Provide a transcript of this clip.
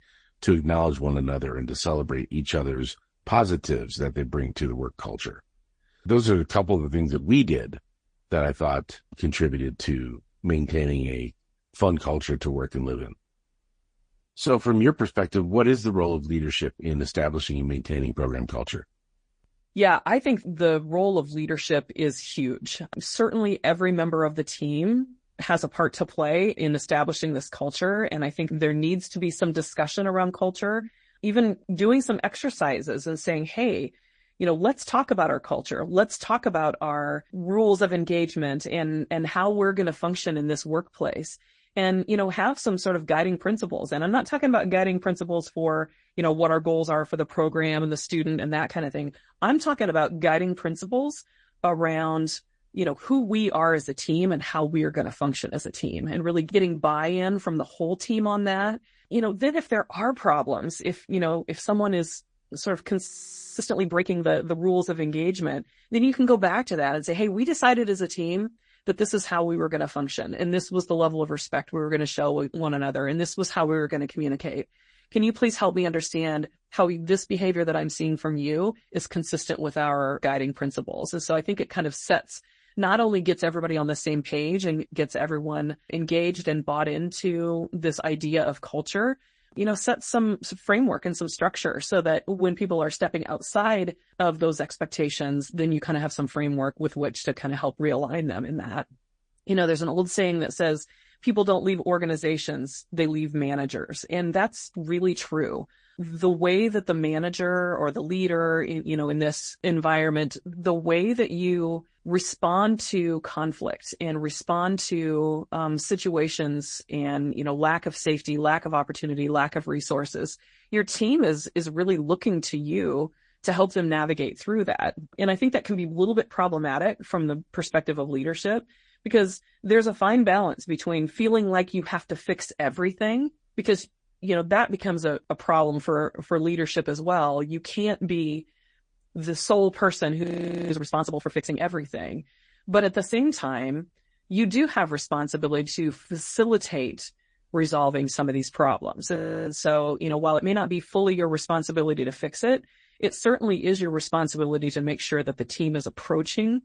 to acknowledge one another and to celebrate each other's positives that they bring to the work culture. Those are a couple of the things that we did that I thought contributed to maintaining a fun culture to work and live in so from your perspective what is the role of leadership in establishing and maintaining program culture yeah i think the role of leadership is huge certainly every member of the team has a part to play in establishing this culture and i think there needs to be some discussion around culture even doing some exercises and saying hey you know let's talk about our culture let's talk about our rules of engagement and, and how we're going to function in this workplace and you know have some sort of guiding principles and i'm not talking about guiding principles for you know what our goals are for the program and the student and that kind of thing i'm talking about guiding principles around you know who we are as a team and how we are going to function as a team and really getting buy in from the whole team on that you know then if there are problems if you know if someone is sort of consistently breaking the the rules of engagement then you can go back to that and say hey we decided as a team that this is how we were going to function. And this was the level of respect we were going to show one another. And this was how we were going to communicate. Can you please help me understand how we, this behavior that I'm seeing from you is consistent with our guiding principles? And so I think it kind of sets, not only gets everybody on the same page and gets everyone engaged and bought into this idea of culture. You know, set some framework and some structure so that when people are stepping outside of those expectations, then you kind of have some framework with which to kind of help realign them in that. You know, there's an old saying that says people don't leave organizations, they leave managers. And that's really true. The way that the manager or the leader, in, you know, in this environment, the way that you respond to conflict and respond to um, situations and you know, lack of safety, lack of opportunity, lack of resources, your team is is really looking to you to help them navigate through that. And I think that can be a little bit problematic from the perspective of leadership, because there's a fine balance between feeling like you have to fix everything because you know that becomes a, a problem for for leadership as well you can't be the sole person who's responsible for fixing everything but at the same time you do have responsibility to facilitate resolving some of these problems and so you know while it may not be fully your responsibility to fix it it certainly is your responsibility to make sure that the team is approaching